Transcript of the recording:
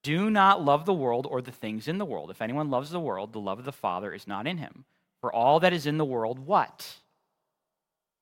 Do not love the world or the things in the world. If anyone loves the world, the love of the Father is not in him. For all that is in the world, what?